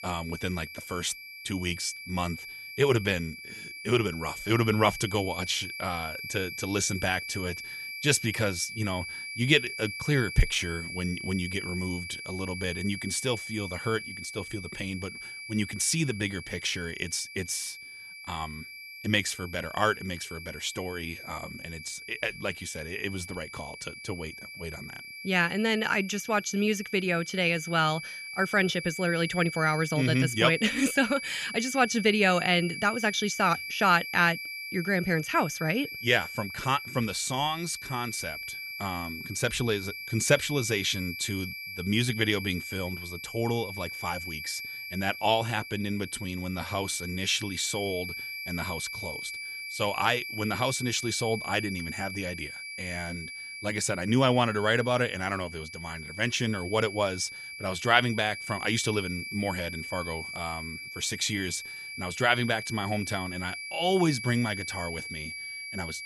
um, within like the first two weeks, month, it would have been, it would have been rough. It would have been rough to go watch, uh, to, to listen back to it, just because, you know, you get a clearer picture when, when you get removed a little bit and you can still feel the hurt, you can still feel the pain. But when you can see the bigger picture, it's, it's, um, it makes for better art it makes for a better story um, and it's it, like you said it, it was the right call to, to wait wait on that yeah and then i just watched the music video today as well our friendship is literally 24 hours old mm-hmm, at this yep. point so i just watched a video and that was actually saw, shot at your grandparents house right yeah from con- from the song's concept um, conceptualiz- conceptualization to the music video being filmed was a total of like five weeks and that all happened in between when the house initially sold and the house closed. So I, when the house initially sold, I didn't even have the idea. And like I said, I knew I wanted to write about it. And I don't know if it was divine intervention or what it was, but I was driving back from. I used to live in Moorhead in Fargo um, for six years, and I was driving back to my hometown. And I always bring my guitar with me. And I was